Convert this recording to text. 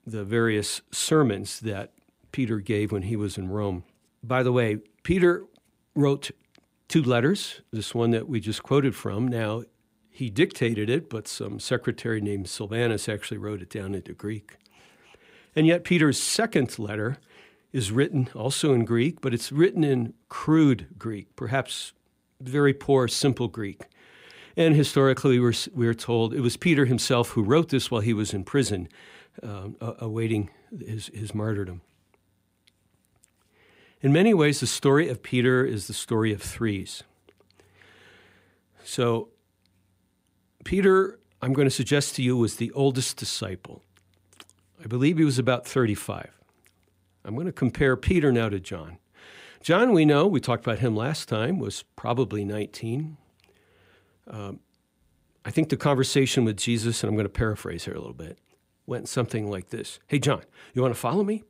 the various sermons that Peter gave when he was in Rome. By the way, Peter wrote two letters, this one that we just quoted from. Now, he dictated it, but some secretary named Sylvanus actually wrote it down into Greek. And yet, Peter's second letter is written also in Greek, but it's written in crude Greek, perhaps. Very poor, simple Greek. And historically, we're, we're told it was Peter himself who wrote this while he was in prison um, uh, awaiting his, his martyrdom. In many ways, the story of Peter is the story of threes. So, Peter, I'm going to suggest to you, was the oldest disciple. I believe he was about 35. I'm going to compare Peter now to John. John, we know, we talked about him last time, was probably nineteen. Um, I think the conversation with Jesus, and I'm going to paraphrase here a little bit, went something like this. Hey John, you want to follow me?